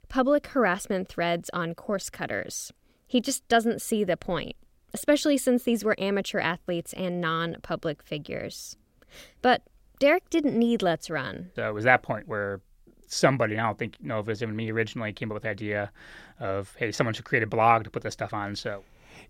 public harassment threads on course cutters. He just doesn't see the point. Especially since these were amateur athletes and non public figures. But Derek didn't need Let's Run. So it was that point where Somebody, I don't think, you know, if it was even me originally, came up with the idea of, hey, someone should create a blog to put this stuff on. So